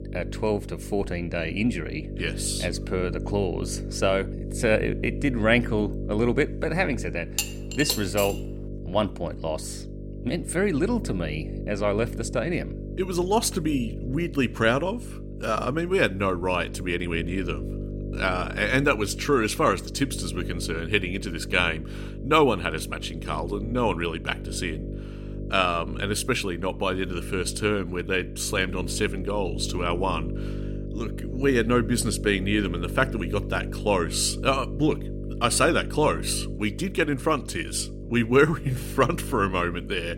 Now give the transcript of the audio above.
a 12 to 14 day injury yes. as per the clause. So it's a, it, it did rankle a little bit. But having said that, this result, one point loss. Meant very little to me as I left the stadium. It was a loss to be weirdly proud of. Uh, I mean, we had no right to be anywhere near them. Uh, and that was true as far as the tipsters were concerned heading into this game. No one had us matching Carlton. No one really backed us in. Um, and especially not by the end of the first term where they'd slammed on seven goals to our one. Look, we had no business being near them. And the fact that we got that close. Uh, look. I say that close. We did get in front, Tiz. We were in front for a moment there,